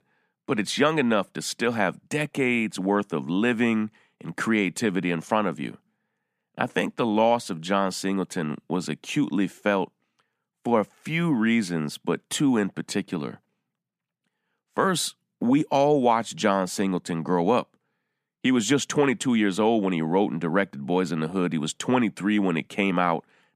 but it's young enough to still have decades worth of living and creativity in front of you i think the loss of john singleton was acutely felt for a few reasons but two in particular First, we all watched John Singleton grow up. He was just 22 years old when he wrote and directed Boys in the Hood. He was 23 when it came out,